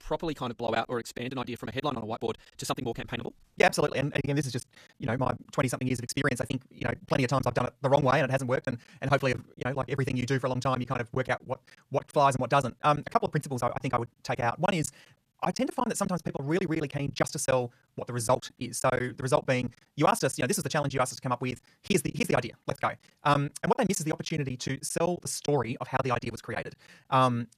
kind of blow out or expand an idea from a headline on a whiteboard to something more campaignable. Yeah, absolutely. And, and again, this is just you know my twenty-something years of experience. I think you know plenty of times I've done it the wrong way and it hasn't worked. And and hopefully, have, you know, like everything you do for a long time, you kind of work out what what flies and what doesn't. Um, a couple of principles I, I think I would take out. One is I tend to find that sometimes people are really, really keen just to sell what the result is so the result being you asked us you know this is the challenge you asked us to come up with here's the here's the idea let's go um, and what they miss is the opportunity to sell the story of how the idea was created um,